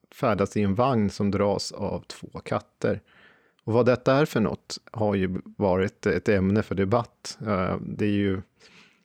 färdas i en vagn som dras av två katter. Och Vad detta är för något har ju varit ett ämne för debatt. Det är ju,